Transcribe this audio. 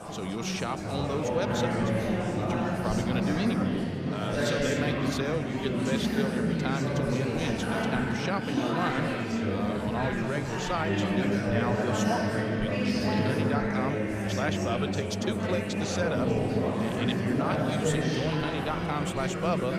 So you'll shop on those websites, which you were probably going to do anyway. Uh, so they make the sale. You get the best deal every time. It's a win-win. So next time you're shopping online uh, on all your regular sites, do it now the smart way with joinhoney.com slash Bubba. It takes two clicks to set up. And if you're not using joinhoney.com slash Bubba,